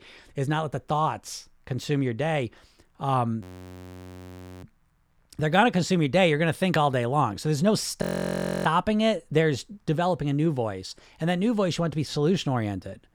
Is not let the thoughts consume your day. Um, they're going to consume your day. You're going to think all day long. So, there's no stopping it. There's developing a new voice. And that new voice, you want to be solution oriented.